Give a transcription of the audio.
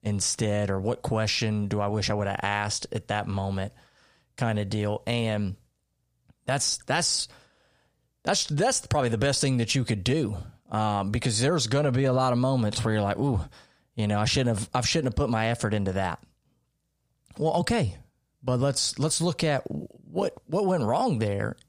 instead, or what question do I wish I would have asked at that moment, kind of deal? And that's that's that's that's probably the best thing that you could do uh, because there's gonna be a lot of moments where you're like, ooh you know i shouldn't have i shouldn't have put my effort into that well okay but let's let's look at what what went wrong there